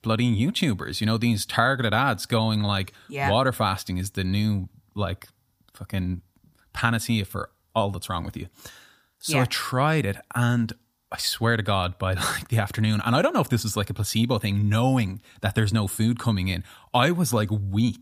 bloody youtubers you know these targeted ads going like yeah. water fasting is the new like fucking panacea for all that's wrong with you so yeah. i tried it and i swear to god by like the afternoon and i don't know if this is like a placebo thing knowing that there's no food coming in i was like